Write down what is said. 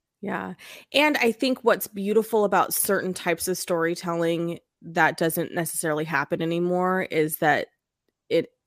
Yeah. And I think what's beautiful about certain types of storytelling that doesn't necessarily happen anymore is that it,